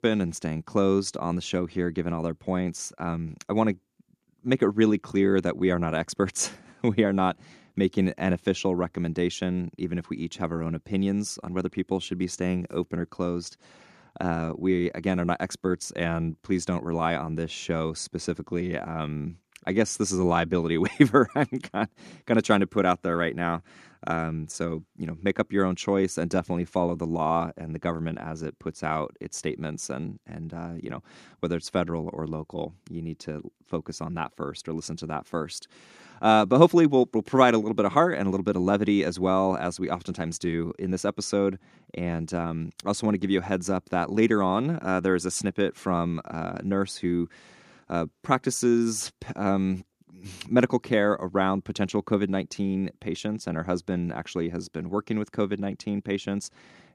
and staying closed on the show here, given all their points. Um, I want to make it really clear that we are not experts. we are not making an official recommendation, even if we each have our own opinions on whether people should be staying open or closed. Uh, we again are not experts and please don't rely on this show specifically um i guess this is a liability waiver i'm kind of trying to put out there right now um so you know make up your own choice and definitely follow the law and the government as it puts out its statements and and uh you know whether it's federal or local you need to focus on that first or listen to that first uh, but hopefully we'll we'll provide a little bit of heart and a little bit of levity as well as we oftentimes do in this episode and I um, also want to give you a heads up that later on uh, there is a snippet from a nurse who uh, practices um medical care around potential covid 19 patients and her husband actually has been working with covid nineteen patients uh,